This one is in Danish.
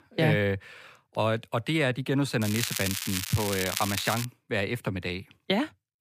Ja. Øh, og, og det er, de genudsender Nissebanden på øh, Ramazan hver eftermiddag. Ja